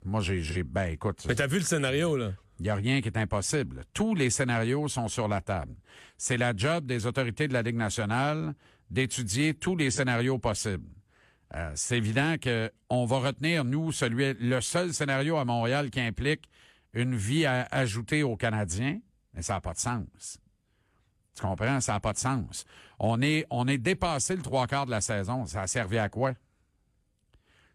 Moi, j'ai. j'ai ben, écoute. Mais t'as je... vu le scénario, là? Il n'y a rien qui est impossible. Tous les scénarios sont sur la table. C'est la job des autorités de la Ligue nationale d'étudier tous les scénarios possibles. Euh, c'est évident qu'on va retenir, nous, celui le seul scénario à Montréal qui implique. Une vie à ajouter aux Canadiens, mais ça n'a pas de sens. Tu comprends, ça n'a pas de sens. On est, on est dépassé le trois quarts de la saison. Ça a servi à quoi